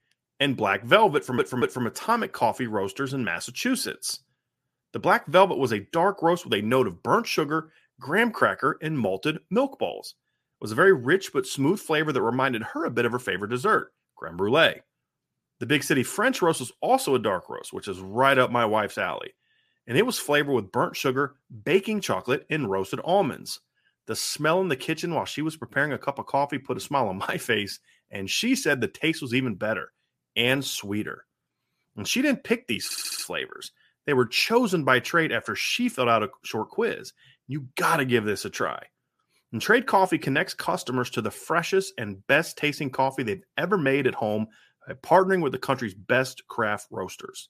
and Black Velvet from Atomic Coffee Roasters in Massachusetts. The Black Velvet was a dark roast with a note of burnt sugar, graham cracker, and malted milk balls. It was a very rich but smooth flavor that reminded her a bit of her favorite dessert, crème brûlée. The Big City French Roast was also a dark roast, which is right up my wife's alley. And it was flavored with burnt sugar, baking chocolate, and roasted almonds. The smell in the kitchen while she was preparing a cup of coffee put a smile on my face, and she said the taste was even better and sweeter. And she didn't pick these flavors, they were chosen by trade after she filled out a short quiz. You gotta give this a try. And trade coffee connects customers to the freshest and best tasting coffee they've ever made at home by partnering with the country's best craft roasters.